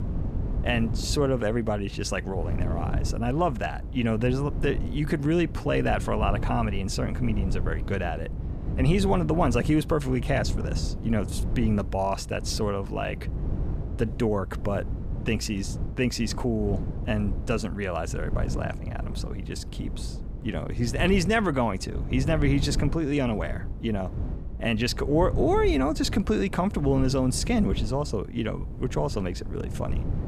and sort of everybody's just like rolling their eyes and i love that you know there's there, you could really play that for a lot of comedy and certain comedians are very good at it and he's one of the ones like he was perfectly cast for this you know it's being the boss that's sort of like the dork but thinks he's thinks he's cool and doesn't realize that everybody's laughing at him so he just keeps you know he's and he's never going to he's never he's just completely unaware you know and just, or or you know, just completely comfortable in his own skin, which is also you know, which also makes it really funny.